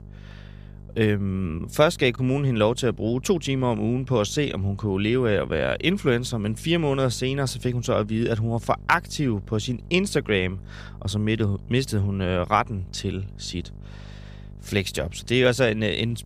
Først gav kommunen hende lov til at bruge to timer om ugen på at se, om hun kunne leve af at være influencer, men fire måneder senere så fik hun så at vide, at hun var for aktiv på sin Instagram, og så mistede hun retten til sit. Flexjob. Så det er jo altså en, en